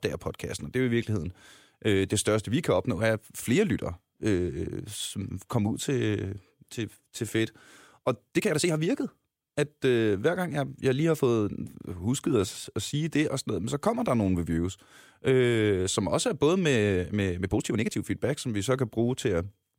podcasten. Og det er jo i virkeligheden det største, vi kan opnå, at er flere lytter, som kommer ud til, til, til fedt. Og det kan jeg da se har virket, at hver gang jeg lige har fået husket at, at sige det og sådan noget, så kommer der nogle reviews, som også er både med, med, med positiv og negativ feedback, som vi så kan bruge til at